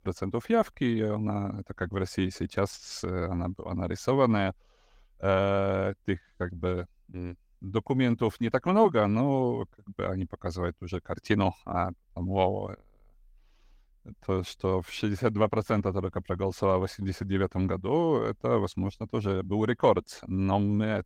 100% явки, она, это как в России сейчас, она была нарисована, э, этих, как бы, mm. документов не так много, но, как бы, они показывают уже картину, а, а то, что в 62% только проголосовало в 89 году, это, возможно, тоже был рекорд, но мы